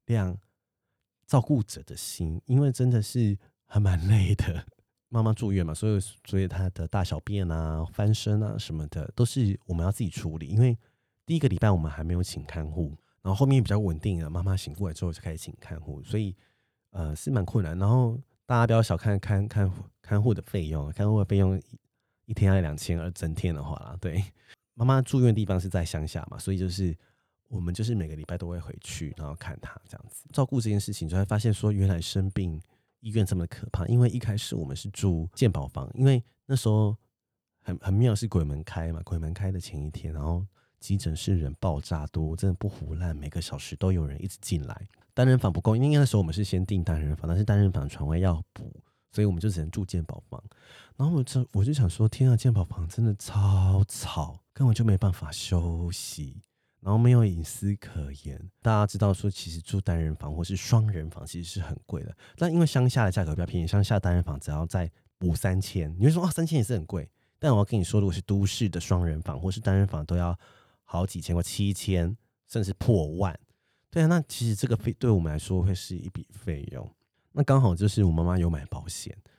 谅照顾者的心，因为真的是还蛮累的。妈妈住院嘛，所以所以她的大小便啊、翻身啊什么的，都是我们要自己处理。因为第一个礼拜我们还没有请看护，然后后面比较稳定了，妈妈醒过来之后就开始请看护，所以呃是蛮困难。然后大家不要小看看看护看护的费用，看护的费用一,一天要两千而整天的话，对妈妈住院的地方是在乡下嘛，所以就是。我们就是每个礼拜都会回去，然后看他这样子照顾这件事情，就会发现说，原来生病医院这么可怕。因为一开始我们是住健保房，因为那时候很很妙，是鬼门开嘛，鬼门开的前一天，然后急诊室人爆炸多，真的不胡乱，每个小时都有人一直进来，单人房不够，因为那时候我们是先订单人房，但是单人房床位要补，所以我们就只能住健保房。然后我就我就想说，天啊，健保房真的超吵，根本就没办法休息。然后没有隐私可言。大家知道说，其实住单人房或是双人房其实是很贵的。但因为乡下的价格比较便宜，乡下单人房只要在五三千。你会说啊、哦，三千也是很贵。但我要跟你说，如果是都市的双人房或是单人房，都要好几千或七千，甚至破万。对啊，那其实这个费对我们来说会是一笔费用。那刚好就是我妈妈有买保险